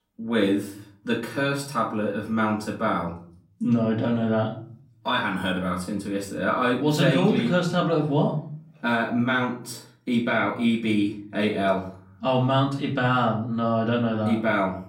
with the Cursed Tablet of Mount Abal. No, I don't know that. I hadn't heard about it until yesterday. Was it called the Cursed Tablet of what? Uh Mount. Ebal, E B A L. Oh, Mount Ebal. No, I don't know that. Ebal,